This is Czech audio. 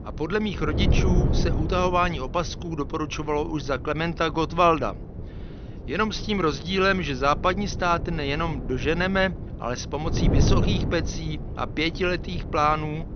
A podle mých rodičů se utahování opasků doporučovalo už za Klementa Gottwalda. Jenom s tím rozdílem, že západní státy nejenom doženeme, ale s pomocí vysokých pecí a pětiletých plánů,